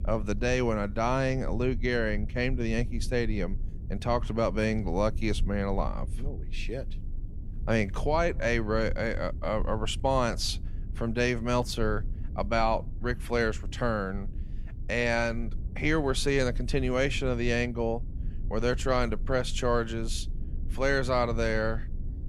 Of the day when a dying Lou Gehrig came to the Yankee Stadium and talked about being the luckiest man alive. Holy shit! I mean, quite a re- a, a response from Dave Meltzer about Rick Flair's return, and here we're seeing a continuation of the angle where they're trying to press charges Flair's out of there,